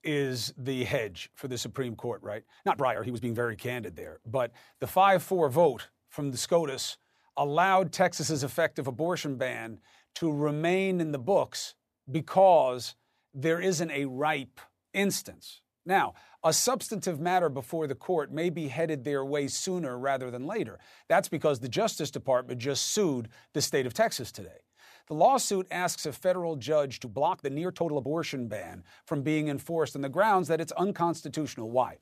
is the hedge for the supreme court right not breyer he was being very candid there but the 5-4 vote from the scotus allowed texas's effective abortion ban to remain in the books because there isn't a ripe instance now, a substantive matter before the court may be headed their way sooner rather than later. That's because the Justice Department just sued the state of Texas today. The lawsuit asks a federal judge to block the near total abortion ban from being enforced on the grounds that it's unconstitutional. Why?